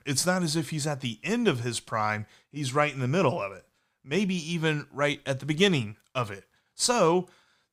It's not as if he's at the end of his prime. He's right in the middle of it, maybe even right at the beginning of it. So